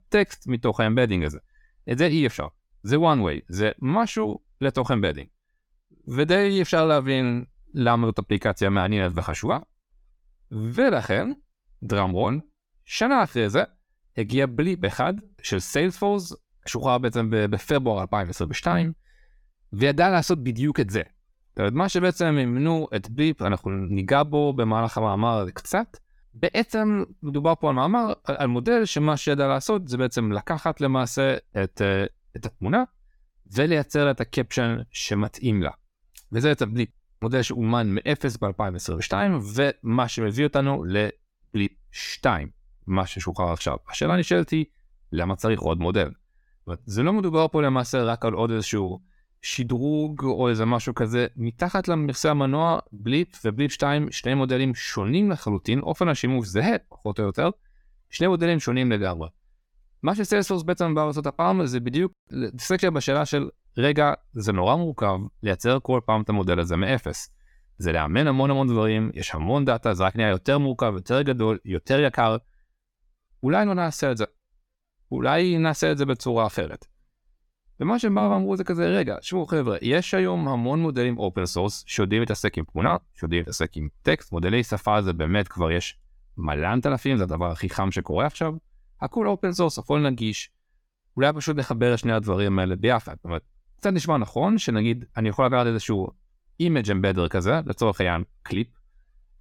מתוך האמבדינג הזה. את זה אי אפשר, זה one way, זה משהו לתוך אמבדינג. ודי אי אפשר להבין למה זאת אפליקציה מעניינת וחשובה. ולכן, דראמברון, שנה אחרי זה, הגיע בליפ אחד של סיילפורס, שוחרר בעצם בפברואר 2022 וידע לעשות בדיוק את זה. מה שבעצם הם אימנו את ביפ, אנחנו ניגע בו במהלך המאמר הזה קצת, בעצם מדובר פה על מאמר, על מודל שמה שידע לעשות זה בעצם לקחת למעשה את, את התמונה ולייצר את הקפשן שמתאים לה. וזה בעצם יתבליק מודל שאומן מ-0 ב-2022 ומה שמביא אותנו ל-2 מה ששוחרר עכשיו. השאלה הנשאלת היא למה צריך עוד מודל. But, זה לא מדובר פה למעשה רק על עוד איזשהו שדרוג או איזה משהו כזה, מתחת למכסה המנוע בליפ ובליפ 2, שני מודלים שונים לחלוטין, אופן השימוש זהה, פחות או יותר, שני מודלים שונים לגמרי. מה שסייסורס בעצם בא לעשות הפעם זה בדיוק סקר בשאלה של, רגע, זה נורא מורכב לייצר כל פעם את המודל הזה מאפס. זה לאמן המון המון דברים, יש המון דאטה, זה רק נהיה יותר מורכב, יותר גדול, יותר יקר. אולי לא נעשה את זה. אולי נעשה את זה בצורה אחרת. ומה שהם באו ואמרו זה כזה, רגע, תשמעו חבר'ה, יש היום המון מודלים אופן סורס שיודעים להתעסק עם תמונה, שיודעים להתעסק עם טקסט, מודלי שפה זה באמת כבר יש מלנט אלפים, זה הדבר הכי חם שקורה עכשיו, הכול אופן סורס, הכול נגיש, אולי היה פשוט נחבר את שני הדברים האלה ביחד, אבל קצת נשמע נכון שנגיד אני יכול לקראת איזשהו אימג' אמבדר כזה, לצורך העניין קליפ,